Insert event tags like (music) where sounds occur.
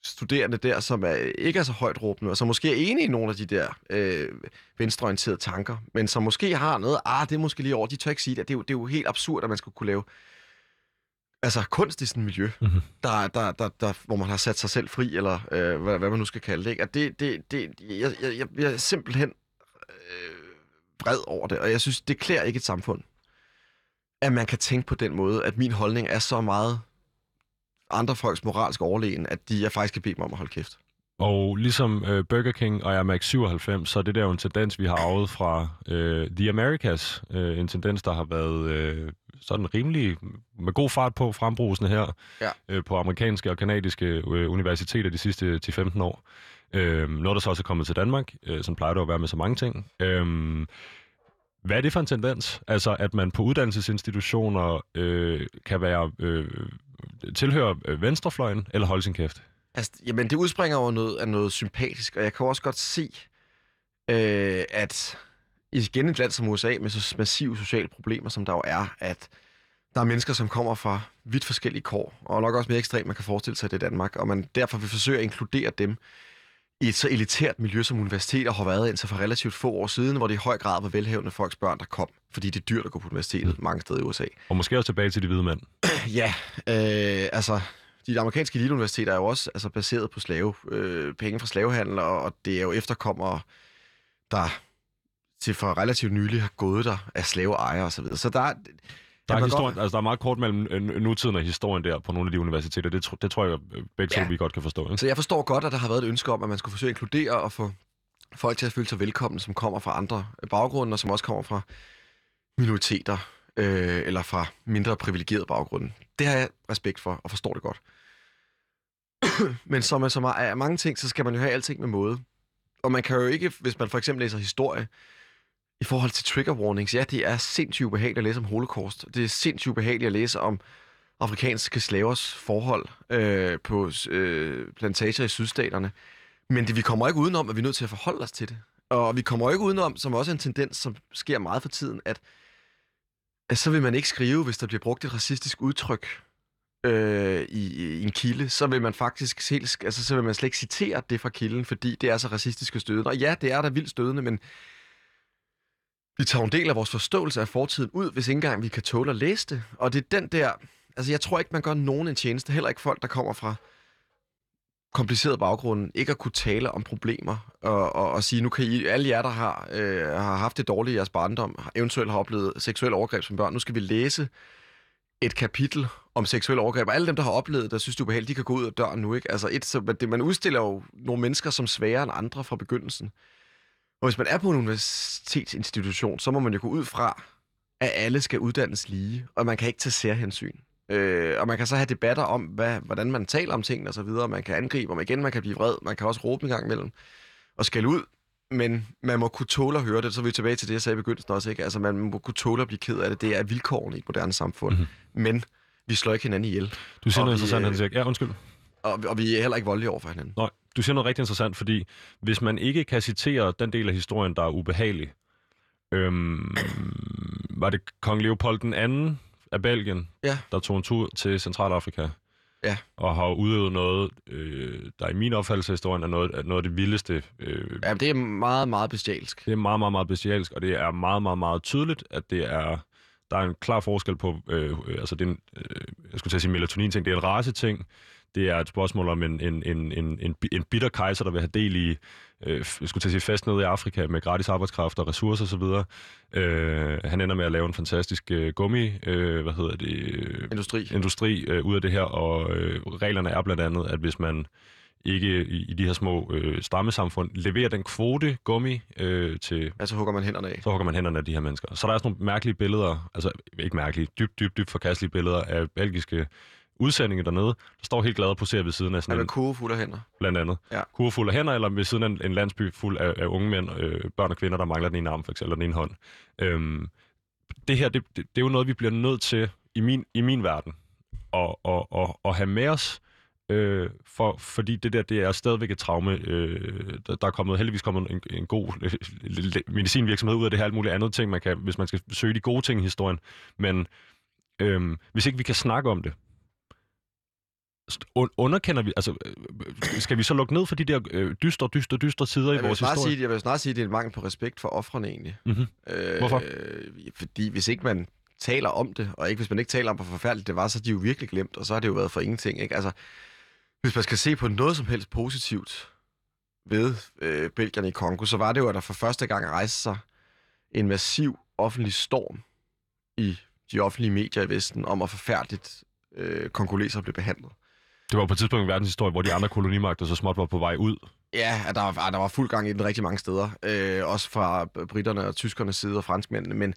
studerende der, som er ikke er så højt råbende, og som måske er enige i nogle af de der øh, venstreorienterede tanker, men som måske har noget, ah, det er måske lige over, de tør ikke sige det, det er, jo, det er jo helt absurd, at man skulle kunne lave altså kunst i sådan en miljø, mm-hmm. der, der, der, der, hvor man har sat sig selv fri, eller øh, hvad, hvad man nu skal kalde det, ikke? Og det, det, det, jeg jeg, jeg, jeg, jeg simpelthen... Øh, over det. Og jeg synes, det klæder ikke et samfund, at man kan tænke på den måde, at min holdning er så meget andre folks moralsk overlegen, at de er faktisk kan bede mig om at holde kæft. Og ligesom uh, Burger King og jeg er Max 97, så er det der jo en tendens, vi har arvet fra uh, The Americas, uh, en tendens, der har været uh, sådan rimelig med god fart på frembrusende her ja. uh, på amerikanske og kanadiske uh, universiteter de sidste 10-15 år. Øhm, Når der så også er kommet til Danmark øh, Som plejer det at være med så mange ting øhm, Hvad er det for en tendens? Altså at man på uddannelsesinstitutioner øh, Kan være øh, Tilhører venstrefløjen Eller holde sin kæft altså, Jamen det udspringer jo noget, af noget sympatisk Og jeg kan også godt se øh, At i et land som USA med så massive sociale problemer Som der jo er At der er mennesker som kommer fra vidt forskellige kår Og nok også mere ekstremt man kan forestille sig det i Danmark Og man derfor vil forsøge at inkludere dem i et så elitært miljø som universiteter har været indtil for relativt få år siden, hvor det i høj grad var velhævende folks børn, der kom, fordi det er dyrt at gå på universitetet mange steder i USA. Og måske også tilbage til de hvide mænd. ja, øh, altså... De amerikanske universiteter er jo også altså, baseret på slave, øh, penge fra slavehandel, og det er jo efterkommere, der til for relativt nylig har gået der af slaveejere osv. Så, videre. så der er, der er, godt. Altså der er meget kort mellem nutiden og historien der på nogle af de universiteter, det tror, det tror jeg begge vi ja. godt kan forstå. Ikke? Så jeg forstår godt, at der har været et ønske om, at man skulle forsøge at inkludere og få folk til at føle sig velkomne, som kommer fra andre baggrunde, og som også kommer fra minoriteter, øh, eller fra mindre privilegerede baggrunde. Det har jeg respekt for, og forstår det godt. (coughs) Men som, som er så som af mange ting, så skal man jo have alting med måde. Og man kan jo ikke, hvis man for eksempel læser historie, i forhold til trigger warnings, ja, det er sindssygt ubehageligt at læse om holocaust. Det er sindssygt ubehageligt at læse om afrikanske slavers forhold øh, på øh, plantager i sydstaterne. Men det, vi kommer ikke udenom, at vi er nødt til at forholde os til det. Og vi kommer ikke udenom, som også er en tendens, som sker meget for tiden, at, at så vil man ikke skrive, hvis der bliver brugt et racistisk udtryk øh, i, i en kilde. Så vil man faktisk se, altså, så vil man slet ikke citere det fra kilden, fordi det er så racistisk og stødende. Og ja, det er da vildt stødende, men... Vi tager en del af vores forståelse af fortiden ud, hvis ikke engang vi kan tåle at læse det. Og det er den der, altså jeg tror ikke, man gør nogen en tjeneste, heller ikke folk, der kommer fra kompliceret baggrunde ikke at kunne tale om problemer og, og, og sige, nu kan I, alle jer, der har, øh, har haft det dårligt i jeres barndom, eventuelt har oplevet seksuel overgreb som børn, nu skal vi læse et kapitel om seksuel overgreb. Og alle dem, der har oplevet det, synes du er ubehageligt, de kan gå ud af døren nu, ikke? Altså et, så, man udstiller jo nogle mennesker som sværere end andre fra begyndelsen. Og hvis man er på en universitetsinstitution, så må man jo gå ud fra, at alle skal uddannes lige, og man kan ikke tage særhensyn. Øh, og man kan så have debatter om, hvad, hvordan man taler om ting og så videre, man kan angribe, og man igen, man kan blive vred, man kan også råbe en gang imellem og skælde ud, men man må kunne tåle at høre det. Så er vi tilbage til det, jeg sagde i begyndelsen også, ikke? Altså, man må kunne tåle at blive ked af det. Det er vilkårene i et moderne samfund, mm-hmm. men vi slår ikke hinanden ihjel. Du siger og noget interessant, øh, Ja, undskyld. Og, og vi er heller ikke voldelige over for hinanden. Nej. Du siger noget rigtig interessant, fordi hvis man ikke kan citere den del af historien, der er ubehagelig. Øhm, var det kong Leopold II. af Belgien, ja. der tog en tur til Centralafrika? Ja. Og har udøvet noget, øh, der i min opfattelse af historien er noget, er noget af det vildeste. Øh, Jamen, det er meget, meget bestialsk. Det er meget, meget meget bestialsk, og det er meget, meget, meget tydeligt, at det er, der er en klar forskel på... Øh, altså, det er en, øh, jeg skulle sige melatonin-ting, det er en race-ting. Det er et spørgsmål om en, en, en, en, en bitter kejser, der vil have del i, øh, skulle tage fast nede i Afrika med gratis arbejdskraft og ressourcer osv. Øh, han ender med at lave en fantastisk øh, gummi, øh, hvad hedder det? Øh, industri. Industri øh, ud af det her. Og øh, reglerne er blandt andet, at hvis man ikke i, i de her små øh, stammesamfund leverer den kvote gummi øh, til. Altså ja, så hugger man hænderne af. Så hugger man hænderne af de her mennesker. Så der er også nogle mærkelige billeder, altså ikke mærkelige, dybt dyb, dyb, dyb forkastelige billeder af belgiske udsendingen dernede, der står helt glad på poserer ved siden af sådan eller en... Eller fuld af hænder. Blandt andet. Ja. fuld af hænder, eller ved siden af en landsby fuld af, af unge mænd, øh, børn og kvinder, der mangler den ene arm, for eller den ene hånd. Øhm, det her, det, det, det er jo noget, vi bliver nødt til, i min, i min verden, at have med os, øh, for, fordi det der, det er stadigvæk et traume øh, der er kommet, heldigvis kommet en, en god l- l- l- medicinvirksomhed ud af det her, alt muligt andet ting, man kan, hvis man skal søge de gode ting i historien. Men øh, hvis ikke vi kan snakke om det... Underkender vi, altså, Skal vi så lukke ned for de der dystre, øh, dystre, dystre sider jeg i vores historie? Sige det, jeg vil snart sige, at det er en mangel på respekt for ofrene, egentlig. Mm-hmm. Øh, Hvorfor? Fordi hvis ikke man taler om det, og ikke, hvis man ikke taler om, hvor forfærdeligt det var, så er de jo virkelig glemt, og så har det jo været for ingenting. Ikke? Altså, hvis man skal se på noget som helst positivt ved øh, Belgierne i Kongo, så var det jo, at der for første gang rejste sig en massiv offentlig storm i de offentlige medier i Vesten om at forfærdeligt øh, kongolesere blev behandlet. Det var på et tidspunkt i verdenshistorien, hvor de andre kolonimagter så småt var på vej ud. Ja, der at var, der var fuld gang i det rigtig mange steder. Øh, også fra britterne og tyskerne side og franskmændene. Men